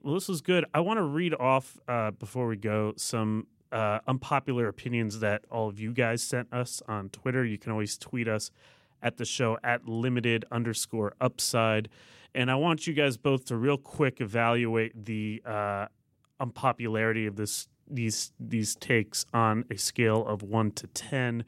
well this was good. I want to read off uh, before we go some uh, unpopular opinions that all of you guys sent us on Twitter. You can always tweet us at the show at limited underscore upside. And I want you guys both to real quick evaluate the uh, unpopularity of this these these takes on a scale of one to ten.